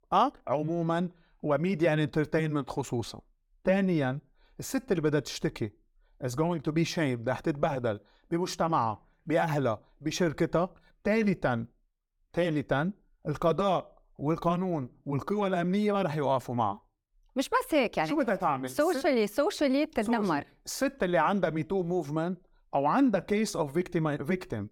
عموما وميديا and انترتينمنت خصوصا ثانيا الست اللي بدها تشتكي از جوينغ تو بي شيم راح تتبهدل بمجتمعها باهلها بشركتها ثالثا ثالثا القضاء والقانون والقوى الامنيه ما رح يوقفوا معها مش بس هيك يعني شو بدها تعمل؟ سوشيالي سوشيالي بتتنمر الست اللي عندها ميتو موفمنت او عندها كيس اوف فيكتيم فيكتيم